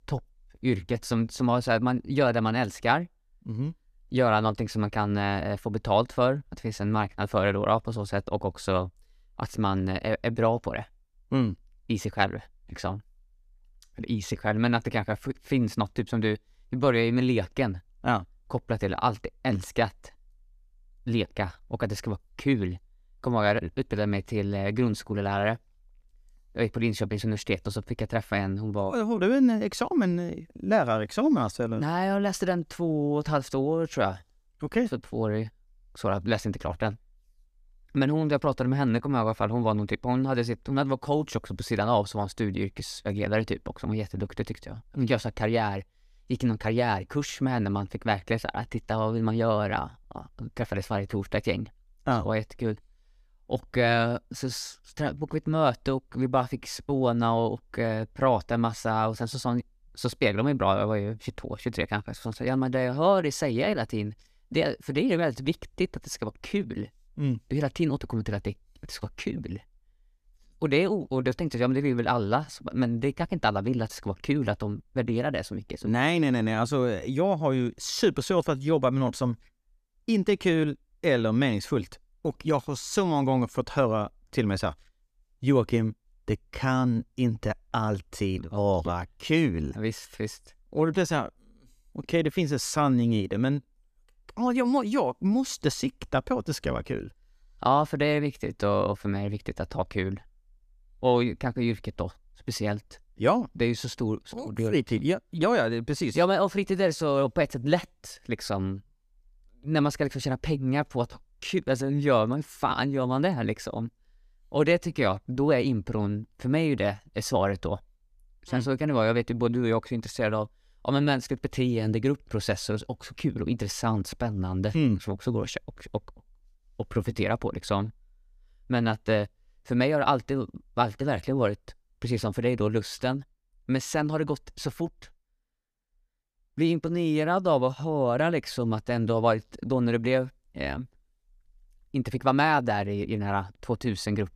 toppyrket som, som har här, man gör det man älskar mm. Göra någonting som man kan eh, få betalt för, att det finns en marknad för det då, på så sätt och också att man eh, är bra på det mm. I sig själv, liksom Eller i sig själv, men att det kanske f- finns något typ som du, du börjar ju med leken Ja Kopplat till allt alltid älskat leka och att det ska vara kul Kommer jag utbildade mig till grundskolelärare. Jag gick på Linköpings universitet och så fick jag träffa en, hon var... Har du en examen? En lärarexamen alltså, eller? Nej, jag läste den två och ett halvt år tror jag. Okej. Okay. Så två år så jag läste inte klart den. Men hon, jag pratade med henne kommer jag i alla fall, hon var nånting. Typ, hon, hon hade varit hon coach också på sidan av, så var hon studieyrkesvägledare typ också. Hon var jätteduktig tyckte jag. Hon gick karriär, gick någon karriärkurs med henne. Man fick verkligen att titta vad vill man göra? Ja, och träffades varje torsdag ett gäng. det ja. var jättekul. Och så, så bokade vi ett möte och vi bara fick spåna och, och, och prata en massa. Och sen så så, så speglade de mig bra, jag var ju 22, 23 kanske. Så sa ja men det jag hör dig säga hela tiden, det, för det är ju väldigt viktigt att det ska vara kul. Mm. Du hela tiden återkommer till att det ska vara kul. Och, det, och då tänkte jag, ja men det vill väl alla? Så, men det kanske inte alla vill, att det ska vara kul, att de värderar det så mycket. Så. Nej, nej, nej, nej. Alltså, jag har ju supersvårt för att jobba med något som inte är kul eller meningsfullt. Och jag har så många gånger fått höra till mig så här Joakim, det kan inte alltid vara kul. Visst, visst. Och det blir så här, okej okay, det finns en sanning i det men, oh, jag, må, jag måste sikta på att det ska vara kul. Ja, för det är viktigt och, och för mig är det viktigt att ha kul. Och kanske yrket då, speciellt. Ja. Det är ju så stor... stor. Och fritid, ja. Ja, ja det är precis. Så. Ja, men och fritid är det så på ett sätt lätt liksom. När man ska liksom tjäna pengar på att Kul, alltså gör man? fan gör man det här, liksom? Och det tycker jag, då är impron, för mig ju det, är svaret då. Sen mm. så kan det vara, jag vet ju både du och jag är också är intresserade av, av en mänskligt beteende, grupprocesser, också kul och intressant, spännande. Mm. Som också går att köpa och... och, och, och profitera på liksom. Men att, för mig har det alltid, alltid verkligen varit, precis som för dig då, lusten. Men sen har det gått så fort. Vi är imponerad av att höra liksom att det ändå har varit då när det blev, yeah inte fick vara med där i, i den här